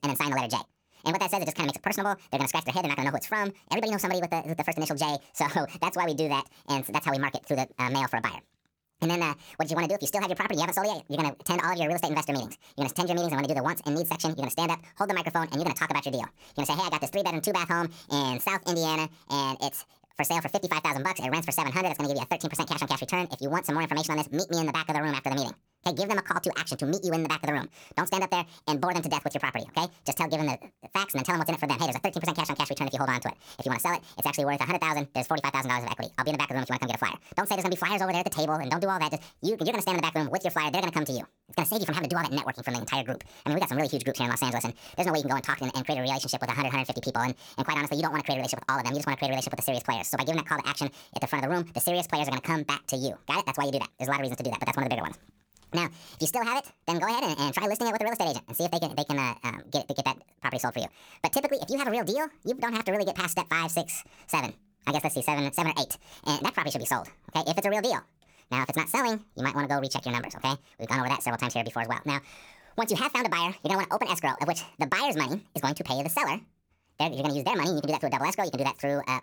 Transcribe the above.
and then sign the letter J and what that says it just kind of makes it personable they're going to scratch their head they're not going to know who it's from everybody knows somebody with the, with the first initial j so that's why we do that and so that's how we market through the uh, mail for a buyer and then uh, what did you want to do if you still have your property and you haven't sold it yet you're going to attend all of your real estate investor meetings you're going to attend your meetings and when they do the wants and needs section you're going to stand up hold the microphone and you're going to talk about your deal you're going to say hey i got this three bedroom two bath home in south indiana and it's for sale for 55,000 bucks it rents for 700 that's going to give you a 13% cash on cash return if you want some more information on this meet me in the back of the room after the meeting okay give them a call to action to meet you in the back of the room don't stand up there and bore them to death with your property okay just tell give them the facts and then tell them what's in it for them hey there's a 13% cash on cash return if you hold on to it if you want to sell it it's actually worth 100000 there's $45000 of equity i'll be in the back of the room if you want to come get a flyer don't say there's going to be flyers over there at the table and don't do all that just you you're going to stand in the back of the room with your flyer they're going to come to you it's gonna save you from having to do all that networking from the entire group. I mean, we got some really huge groups here in Los Angeles, and there's no way you can go and talk and, and create a relationship with 100, 150 people. And, and quite honestly, you don't wanna create a relationship with all of them. You just wanna create a relationship with the serious players. So by giving that call to action at the front of the room, the serious players are gonna come back to you. Got it? That's why you do that. There's a lot of reasons to do that, but that's one of the bigger ones. Now, if you still have it, then go ahead and, and try listing it with a real estate agent and see if they can they can uh, um, get it to get that property sold for you. But typically, if you have a real deal, you don't have to really get past step five, six, seven. I guess let's see, seven, seven or eight, and that property should be sold. Okay, if it's a real deal. Now, if it's not selling, you might want to go recheck your numbers. Okay, we've gone over that several times here before as well. Now. Once you have found a buyer, you're gonna to wanna to open escrow, of which the buyer's money is going to pay the seller. They're, you're gonna use their money, and you can do that through a double escrow. You can do that through uh,